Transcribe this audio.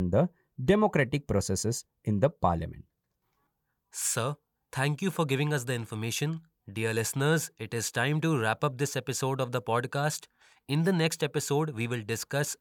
the democratic processes in the parliament sir thank you for giving us the information Dear listeners, it is time to wrap up this episode of the podcast. In the next episode, we will discuss